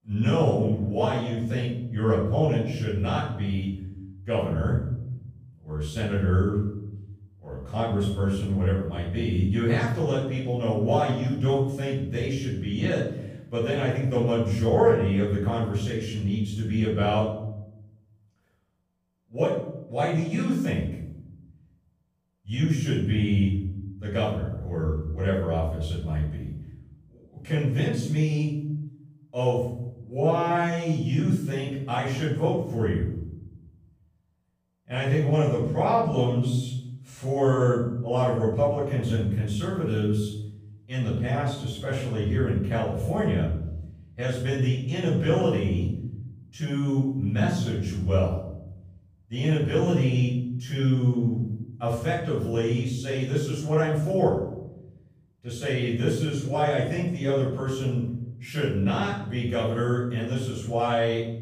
known why you think your opponent should not be governor or senator or congressperson whatever it might be you have to let people know why you don't think they should be it but then i think the majority of the conversation needs to be about what why do you think you should be the governor or whatever office it might be convince me of why you think i should vote for you and i think one of the problems for a lot of republicans and conservatives in the past, especially here in California, has been the inability to message well. The inability to effectively say, this is what I'm for. To say, this is why I think the other person should not be governor, and this is why